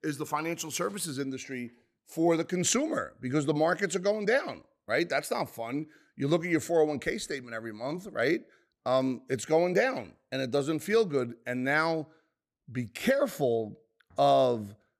is the financial services industry for the consumer because the markets are going down, right? That's not fun. You look at your 401k statement every month, right? Um, it's going down and it doesn't feel good and now be careful of